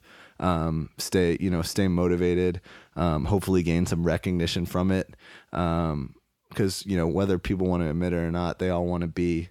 um stay you know stay motivated um hopefully gain some recognition from it um 'Cause, you know, whether people want to admit it or not, they all want to be